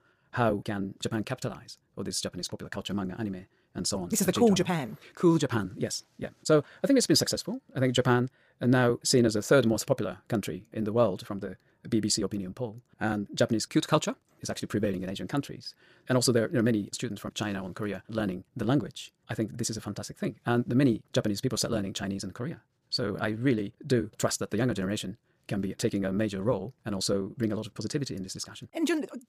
how can japan capitalize on this japanese popular culture manga anime and so on this is the, the cool drama. japan cool japan yes yeah so i think it's been successful i think japan is now seen as the third most popular country in the world from the bbc opinion poll and japanese cute culture is actually prevailing in asian countries and also, there are you know, many students from China or Korea learning the language. I think this is a fantastic thing. And the many Japanese people start learning Chinese and Korea. So I really do trust that the younger generation can be taking a major role and also bring a lot of positivity in this discussion. And Jun,